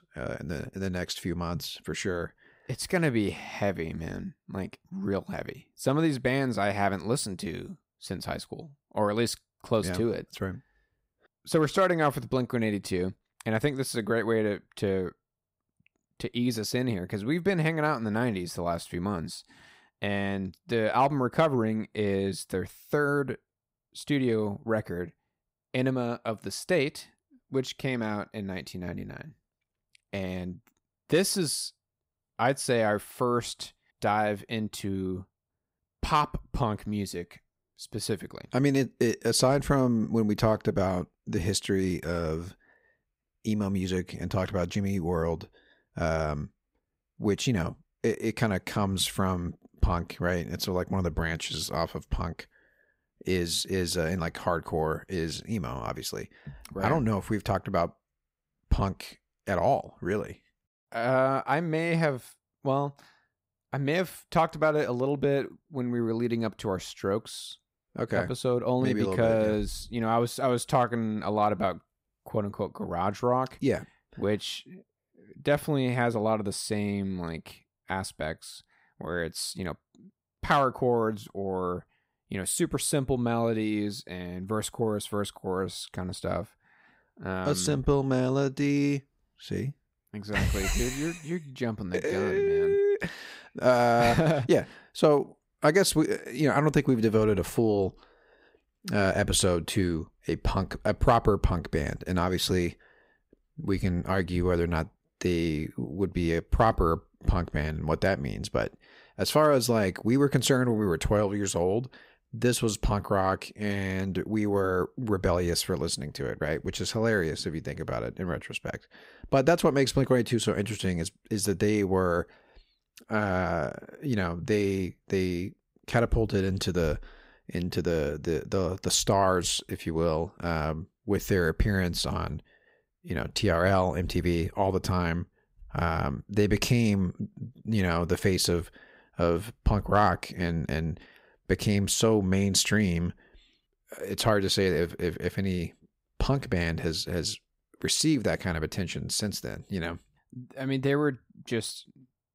uh, in the in the next few months for sure. It's gonna be heavy, man, like real heavy. Some of these bands I haven't listened to. Since high school, or at least close yeah, to it, that's right. So we're starting off with Blink One Eighty Two, and I think this is a great way to to to ease us in here because we've been hanging out in the '90s the last few months, and the album Recovering is their third studio record, Enema of the State, which came out in 1999, and this is, I'd say, our first dive into pop punk music specifically I mean it, it, aside from when we talked about the history of emo music and talked about Jimmy world um, which you know it, it kind of comes from punk right and so like one of the branches off of punk is is in uh, like hardcore is emo obviously right. I don't know if we've talked about punk at all really uh, I may have well I may have talked about it a little bit when we were leading up to our strokes. Okay. Episode only because, bit, yeah. you know, I was I was talking a lot about quote unquote garage rock. Yeah. Which definitely has a lot of the same, like, aspects where it's, you know, power chords or, you know, super simple melodies and verse, chorus, verse, chorus kind of stuff. Um, a simple melody. See? Exactly. Dude, you're, you're jumping the gun, man. Uh, yeah. So. I guess we, you know, I don't think we've devoted a full uh, episode to a punk, a proper punk band, and obviously we can argue whether or not they would be a proper punk band and what that means. But as far as like we were concerned when we were twelve years old, this was punk rock, and we were rebellious for listening to it, right? Which is hilarious if you think about it in retrospect. But that's what makes Blink One Eight Two so interesting is, is that they were. Uh, you know, they they catapulted into the into the, the the the stars, if you will, um, with their appearance on you know TRL MTV all the time. Um, they became you know the face of of punk rock and and became so mainstream. It's hard to say if if, if any punk band has has received that kind of attention since then, you know. I mean, they were just.